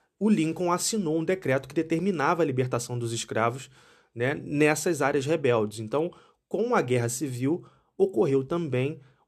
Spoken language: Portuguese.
O Lincoln assinou um decreto que determinava a libertação dos escravos né, nessas áreas rebeldes. Então, com a Guerra Civil, ocorreu também